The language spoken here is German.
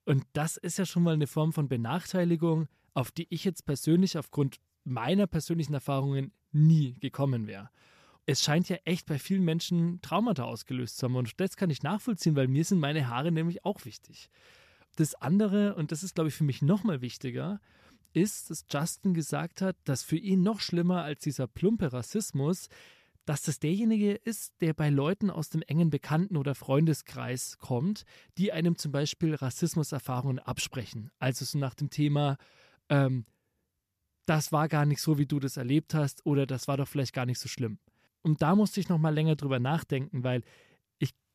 Und das ist ja schon mal eine Form von Benachteiligung, auf die ich jetzt persönlich aufgrund meiner persönlichen Erfahrungen nie gekommen wäre. Es scheint ja echt bei vielen Menschen Traumata ausgelöst zu haben und das kann ich nachvollziehen, weil mir sind meine Haare nämlich auch wichtig. Das andere, und das ist, glaube ich, für mich noch mal wichtiger, ist, dass Justin gesagt hat, dass für ihn noch schlimmer als dieser plumpe Rassismus, dass das derjenige ist, der bei Leuten aus dem engen Bekannten- oder Freundeskreis kommt, die einem zum Beispiel Rassismuserfahrungen absprechen. Also so nach dem Thema, ähm, das war gar nicht so, wie du das erlebt hast, oder das war doch vielleicht gar nicht so schlimm. Und da musste ich noch mal länger drüber nachdenken, weil,